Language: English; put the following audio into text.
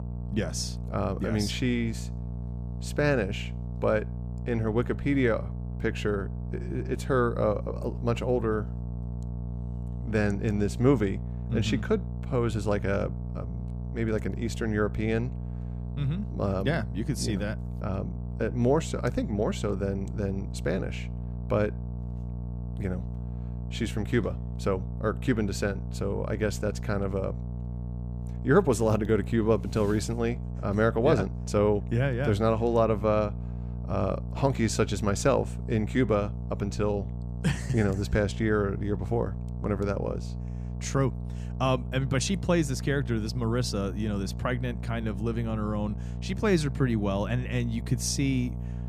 Yes, uh, yes. I mean she's Spanish, but in her Wikipedia picture, it's her uh, much older than in this movie and mm-hmm. she could pose as like a um, maybe like an Eastern European mm-hmm. um, yeah you could see you know, that um, more so I think more so than than Spanish but you know she's from Cuba so or Cuban descent so I guess that's kind of a Europe was allowed to go to Cuba up until recently America wasn't yeah. so yeah, yeah there's not a whole lot of honkies uh, uh, such as myself in Cuba up until you know this past year or the year before whatever that was true um but she plays this character this Marissa you know this pregnant kind of living on her own she plays her pretty well and and you could see